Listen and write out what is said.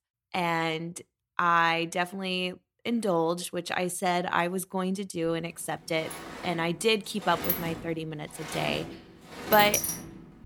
and I definitely indulged, which I said I was going to do and accept it. And I did keep up with my 30 minutes a day. But